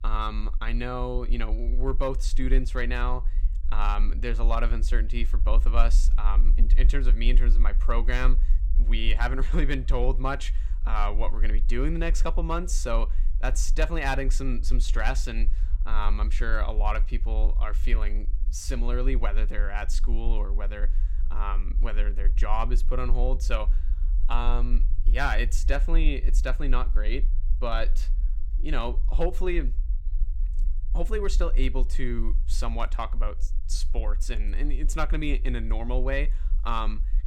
Um, I know, you know, we're both students right now. Um, there's a lot of uncertainty for both of us. Um, in, in terms of me, in terms of my program, we haven't really been told much uh, what we're going to be doing the next couple months. So that's definitely adding some some stress. And um, I'm sure a lot of people are feeling similarly, whether they're at school or whether um, whether their job is put on hold. So um, yeah, it's definitely it's definitely not great. But, you know, hopefully, hopefully we're still able to somewhat talk about sports and, and it's not going to be in a normal way.